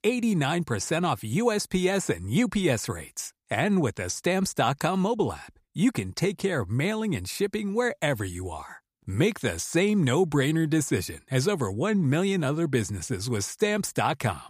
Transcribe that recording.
week ٹرایا plus